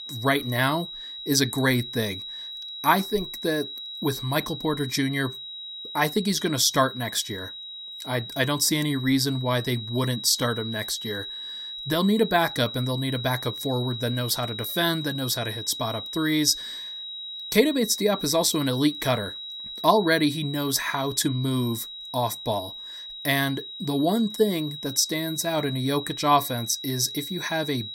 right now is a great thing i think that with michael porter jr i think he's going to start next year I, I don't see any reason why they wouldn't start him next year they'll need a backup and they'll need a backup forward that knows how to defend that knows how to hit spot up threes kate bates diop is also an elite cutter Already he knows how to move off ball. And the one thing that stands out in a Jokic offense is if you have a